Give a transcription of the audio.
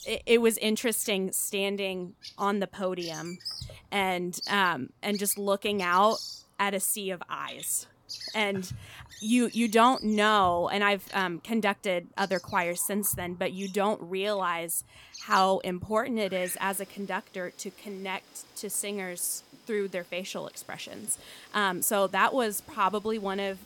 it was interesting standing on the podium and um, and just looking out at a sea of eyes, and you you don't know. And I've um, conducted other choirs since then, but you don't realize how important it is as a conductor to connect to singers through their facial expressions. Um, so that was probably one of